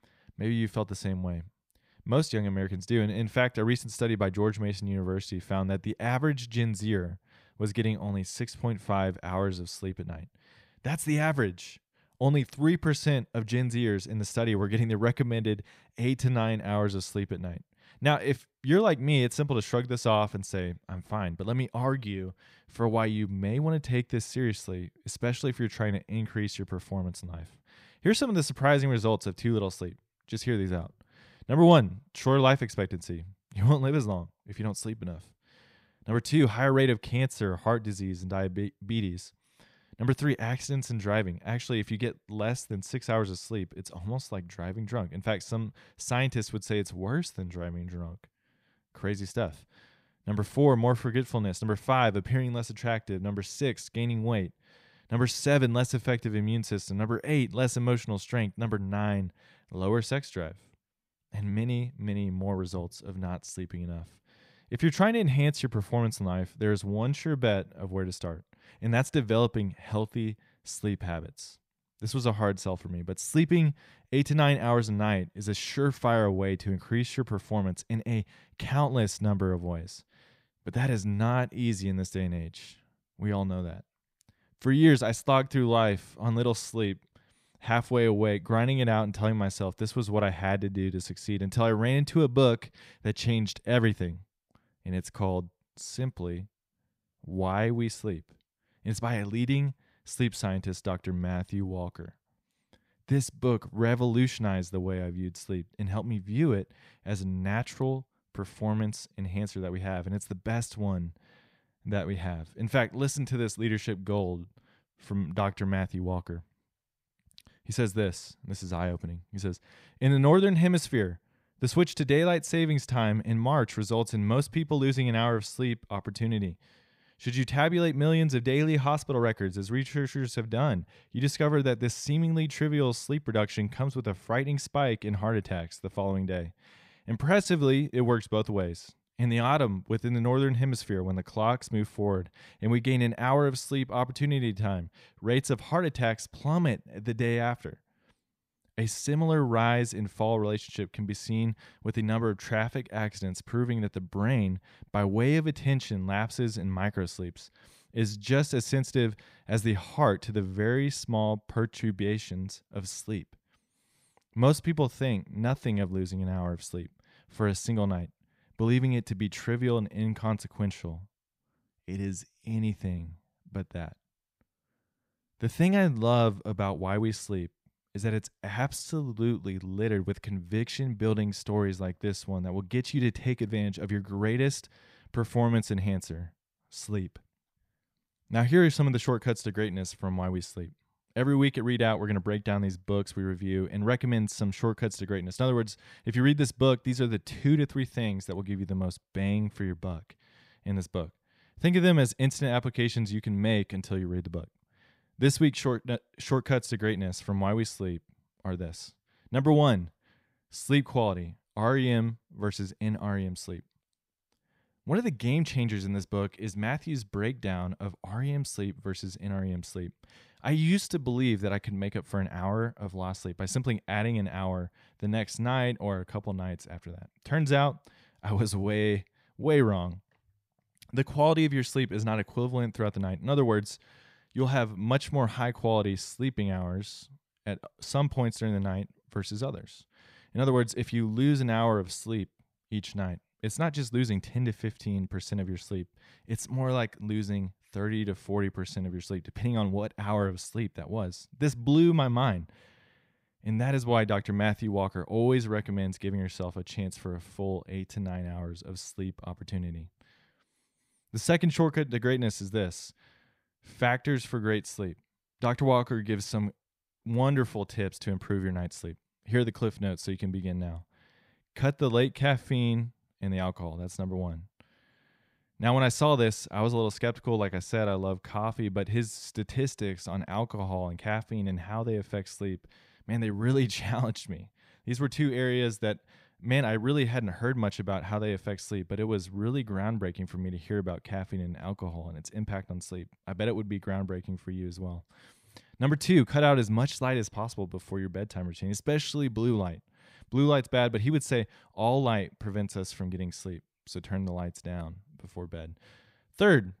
Maybe you felt the same way. Most young Americans do. And in fact, a recent study by George Mason University found that the average Gen Zer was getting only 6.5 hours of sleep at night. That's the average. Only 3% of Gen Zers in the study were getting the recommended eight to nine hours of sleep at night. Now, if you're like me, it's simple to shrug this off and say, I'm fine. But let me argue for why you may want to take this seriously, especially if you're trying to increase your performance in life. Here's some of the surprising results of too little sleep. Just hear these out. Number one, shorter life expectancy. You won't live as long if you don't sleep enough. Number two, higher rate of cancer, heart disease, and diabetes. Number three, accidents in driving. Actually, if you get less than six hours of sleep, it's almost like driving drunk. In fact, some scientists would say it's worse than driving drunk. Crazy stuff. Number four, more forgetfulness. Number five, appearing less attractive. Number six, gaining weight. Number seven, less effective immune system. Number eight, less emotional strength. Number nine, lower sex drive. And many, many more results of not sleeping enough. If you're trying to enhance your performance in life, there is one sure bet of where to start. And that's developing healthy sleep habits. This was a hard sell for me, but sleeping eight to nine hours a night is a surefire way to increase your performance in a countless number of ways. But that is not easy in this day and age. We all know that. For years, I slogged through life on little sleep, halfway awake, grinding it out and telling myself this was what I had to do to succeed until I ran into a book that changed everything. And it's called simply Why We Sleep. And it's by a leading sleep scientist dr matthew walker this book revolutionized the way i viewed sleep and helped me view it as a natural performance enhancer that we have and it's the best one that we have in fact listen to this leadership gold from dr matthew walker he says this this is eye-opening he says in the northern hemisphere the switch to daylight savings time in march results in most people losing an hour of sleep opportunity should you tabulate millions of daily hospital records as researchers have done, you discover that this seemingly trivial sleep reduction comes with a frightening spike in heart attacks the following day. Impressively, it works both ways. In the autumn, within the Northern Hemisphere, when the clocks move forward and we gain an hour of sleep opportunity time, rates of heart attacks plummet the day after a similar rise and fall relationship can be seen with the number of traffic accidents proving that the brain by way of attention lapses and microsleeps is just as sensitive as the heart to the very small perturbations of sleep. most people think nothing of losing an hour of sleep for a single night believing it to be trivial and inconsequential it is anything but that the thing i love about why we sleep. Is that it's absolutely littered with conviction building stories like this one that will get you to take advantage of your greatest performance enhancer, sleep. Now, here are some of the shortcuts to greatness from Why We Sleep. Every week at Readout, we're gonna break down these books we review and recommend some shortcuts to greatness. In other words, if you read this book, these are the two to three things that will give you the most bang for your buck in this book. Think of them as instant applications you can make until you read the book. This week's short, shortcuts to greatness from why we sleep are this. Number one, sleep quality, REM versus in-REM sleep. One of the game changers in this book is Matthew's breakdown of REM sleep versus NREM sleep. I used to believe that I could make up for an hour of lost sleep by simply adding an hour the next night or a couple nights after that. Turns out I was way, way wrong. The quality of your sleep is not equivalent throughout the night. In other words, You'll have much more high quality sleeping hours at some points during the night versus others. In other words, if you lose an hour of sleep each night, it's not just losing 10 to 15% of your sleep, it's more like losing 30 to 40% of your sleep, depending on what hour of sleep that was. This blew my mind. And that is why Dr. Matthew Walker always recommends giving yourself a chance for a full eight to nine hours of sleep opportunity. The second shortcut to greatness is this. Factors for great sleep. Dr. Walker gives some wonderful tips to improve your night's sleep. Here are the cliff notes so you can begin now. Cut the late caffeine and the alcohol. That's number one. Now, when I saw this, I was a little skeptical. Like I said, I love coffee, but his statistics on alcohol and caffeine and how they affect sleep, man, they really challenged me. These were two areas that. Man, I really hadn't heard much about how they affect sleep, but it was really groundbreaking for me to hear about caffeine and alcohol and its impact on sleep. I bet it would be groundbreaking for you as well. Number two, cut out as much light as possible before your bedtime routine, especially blue light. Blue light's bad, but he would say all light prevents us from getting sleep. So turn the lights down before bed. Third,